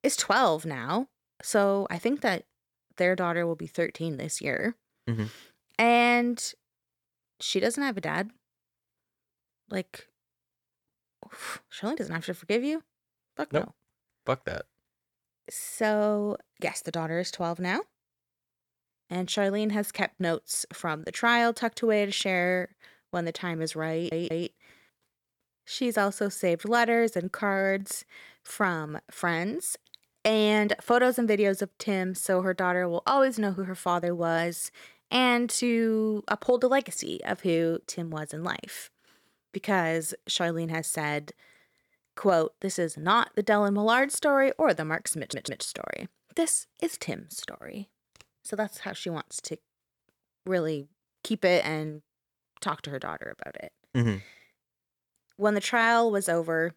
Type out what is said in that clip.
is 12 now. So I think that their daughter will be 13 this year. Mm-hmm. And she doesn't have a dad. Like,. Charlene doesn't have to forgive you. Fuck no. Nope. Fuck that. So yes, the daughter is twelve now. And Charlene has kept notes from the trial tucked away to share when the time is right. She's also saved letters and cards from friends and photos and videos of Tim so her daughter will always know who her father was, and to uphold the legacy of who Tim was in life. Because Charlene has said Quote, this is not the Dylan Millard story or the Mark Smith story. This is Tim's story. So that's how she wants to really keep it and talk to her daughter about it. Mm-hmm. When the trial was over,